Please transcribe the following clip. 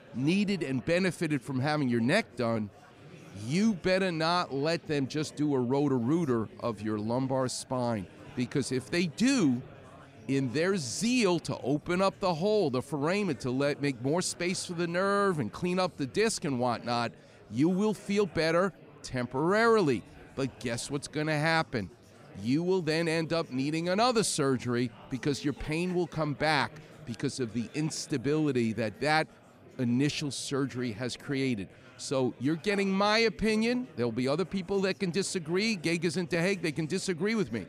needed and benefited from having your neck done, you better not let them just do a rotor of your lumbar spine. Because if they do. In their zeal to open up the hole, the foramen, to let make more space for the nerve and clean up the disc and whatnot, you will feel better temporarily. But guess what's going to happen? You will then end up needing another surgery because your pain will come back because of the instability that that. Initial surgery has created. So you're getting my opinion. There'll be other people that can disagree. Gagas and Hague, they can disagree with me.